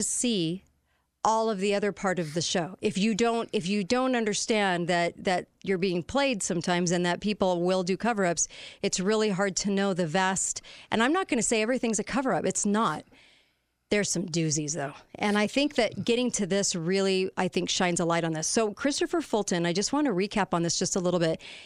see all of the other part of the show. If you don't if you don't understand that that you're being played sometimes and that people will do cover-ups, it's really hard to know the vast. And I'm not going to say everything's a cover-up. It's not. There's some doozies though, and I think that getting to this really I think shines a light on this. So Christopher Fulton, I just want to recap on this just a little bit.